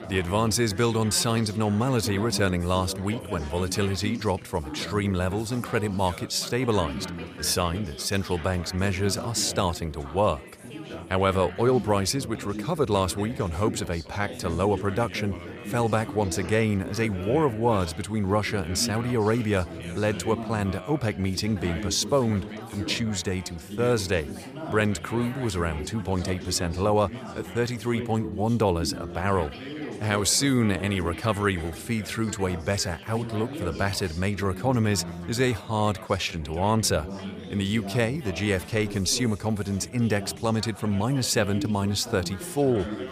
The advances build on signs of normality returning last week when volatility dropped from extreme levels and credit markets stabilized, a sign that central banks' measures are starting to work. However, oil prices, which recovered last week on hopes of a pact to lower production, fell back once again as a war of words between Russia and Saudi Arabia led to a planned OPEC meeting being postponed from Tuesday to Thursday. Brent crude was around 2.8% lower at $33.1 a barrel. How soon any recovery will feed through to a better outlook for the battered major economies is a hard question to answer. In the UK, the GFK Consumer Confidence Index plummeted from minus 7 to minus 34,